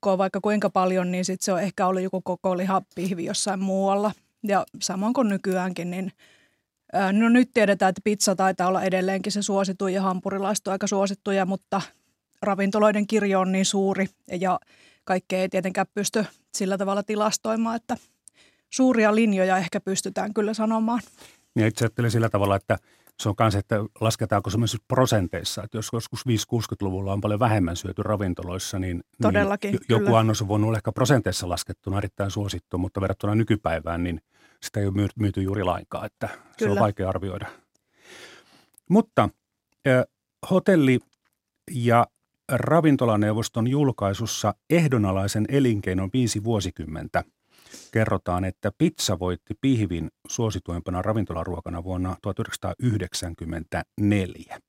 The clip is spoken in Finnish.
vaikka kuinka paljon, niin sitten se on ehkä ollut joku koko lihapihvi jossain muualla. Ja samoin kuin nykyäänkin, niin no nyt tiedetään, että pizza taitaa olla edelleenkin se suosittu ja hampurilaisto aika suosittuja, mutta ravintoloiden kirjo on niin suuri ja Kaikkea ei tietenkään pysty sillä tavalla tilastoimaan, että suuria linjoja ehkä pystytään kyllä sanomaan. Ja itse ajattelin sillä tavalla, että se on kanssa, että lasketaanko se myös prosenteissa. Että jos joskus 5 60 luvulla on paljon vähemmän syöty ravintoloissa, niin, Todellakin, niin joku kyllä. annos on voinut olla ehkä prosenteissa laskettuna erittäin suosittu, Mutta verrattuna nykypäivään, niin sitä ei ole myyty juuri lainkaan, että se kyllä. on vaikea arvioida. Mutta hotelli ja ravintolaneuvoston julkaisussa ehdonalaisen elinkeinon viisi vuosikymmentä. Kerrotaan, että pizza voitti pihvin suosituimpana ravintolaruokana vuonna 1994.